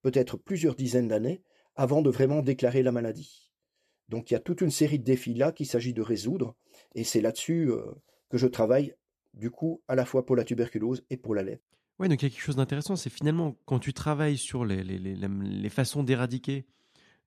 peut-être plusieurs dizaines d'années, avant de vraiment déclarer la maladie. Donc il y a toute une série de défis là qu'il s'agit de résoudre, et c'est là-dessus que je travaille, du coup, à la fois pour la tuberculose et pour la lettre. Oui, donc il y a quelque chose d'intéressant, c'est finalement quand tu travailles sur les, les, les, les façons d'éradiquer.